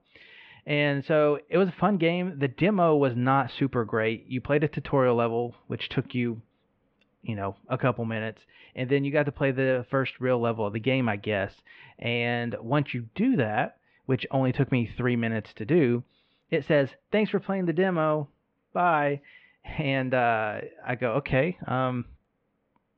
And so it was a fun game. The demo was not super great. You played a tutorial level, which took you, you know, a couple minutes. And then you got to play the first real level of the game, I guess. And once you do that, which only took me three minutes to do. It says, "Thanks for playing the demo. Bye." And uh, I go, "Okay, um,